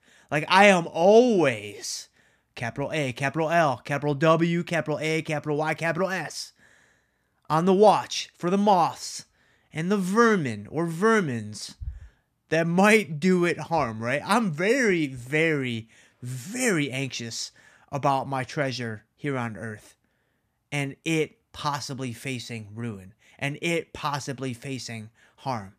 Like I am always, capital A, capital L, capital W, capital A, capital Y, capital S, on the watch for the moths and the vermin or vermins that might do it harm, right? I'm very, very, very anxious about my treasure here on earth and it possibly facing ruin and it possibly facing harm